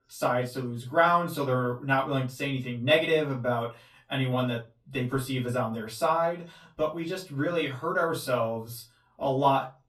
sides to lose ground, so they're not willing to say anything negative about anyone that they perceive is on their side. But we just really hurt ourselves a lot